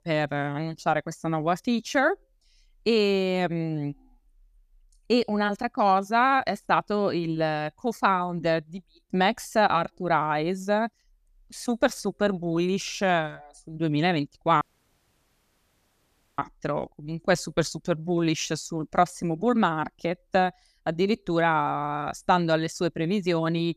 per annunciare questa nuova feature. E, e un'altra cosa è stato il co-founder di BitMEX, Arthur Eyes, super, super bullish sul 2024. Comunque, super, super bullish sul prossimo bull market. Addirittura, stando alle sue previsioni,